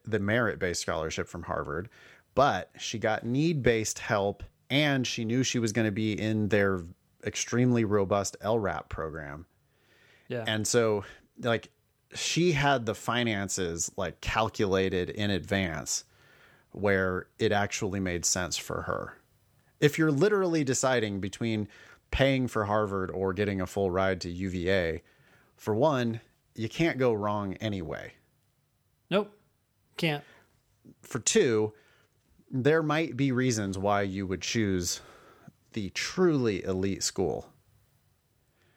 the merit-based scholarship from Harvard, but she got need-based help and she knew she was going to be in their extremely robust LRAP program. Yeah. And so like she had the finances like calculated in advance where it actually made sense for her. If you're literally deciding between paying for Harvard or getting a full ride to UVA, for one, you can't go wrong anyway. Nope, can't. For two, there might be reasons why you would choose the truly elite school.